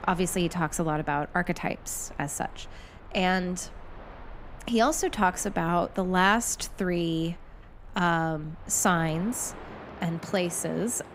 Obviously, he talks a lot about archetypes as such, and he also talks about the last three um, signs and places